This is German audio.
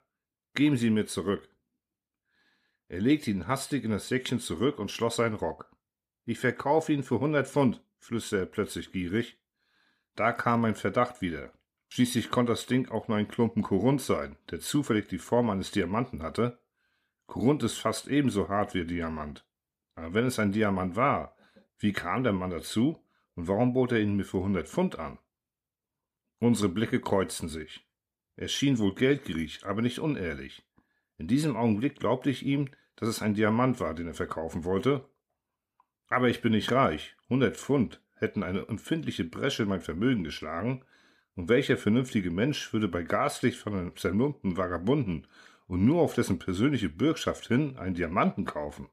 Geben Sie ihn mir zurück. Er legte ihn hastig in das Säckchen zurück und schloss seinen Rock. Ich verkaufe ihn für hundert Pfund, flüsterte er plötzlich gierig. Da kam mein Verdacht wieder. Schließlich konnte das Ding auch nur ein Klumpen Korund sein, der zufällig die Form eines Diamanten hatte, Grund ist fast ebenso hart wie ein Diamant. Aber wenn es ein Diamant war, wie kam der Mann dazu und warum bot er ihn mir für hundert Pfund an? Unsere Blicke kreuzten sich. Er schien wohl geldgierig, aber nicht unehrlich. In diesem Augenblick glaubte ich ihm, dass es ein Diamant war, den er verkaufen wollte. Aber ich bin nicht reich. Hundert Pfund hätten eine empfindliche Bresche in mein Vermögen geschlagen und welcher vernünftige Mensch würde bei Gaslicht von einem zermummten Vagabunden und nur auf dessen persönliche Bürgschaft hin einen Diamanten kaufen.